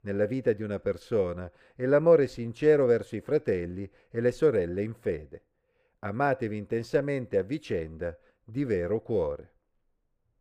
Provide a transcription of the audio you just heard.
nella vita di una persona è l'amore sincero verso i fratelli e le sorelle in fede. Amatevi intensamente a vicenda di vero cuore.